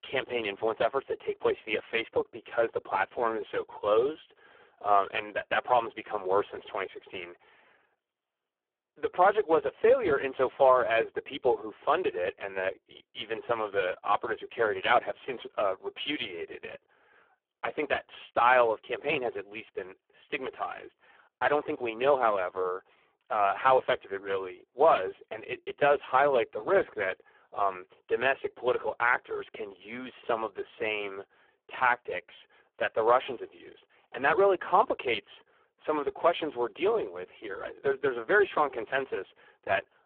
campaign influence efforts that take place via Facebook because the platform is so closed, um, and that that problems become worse since 2016 the project was a failure insofar as the people who funded it and the, even some of the operatives who carried it out have since uh, repudiated it i think that style of campaign has at least been stigmatized i don't think we know however uh, how effective it really was and it, it does highlight the risk that um, domestic political actors can use some of the same tactics that the russians have used and that really complicates some of the questions we're dealing with here there, there's a very strong consensus that